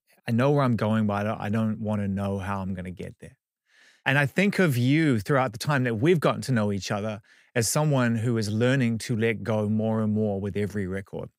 I know where i'm going but i don't, I don't want to know how i'm going to get there and i think of you throughout the time that we've gotten to know each other as someone who is learning to let go more and more with every record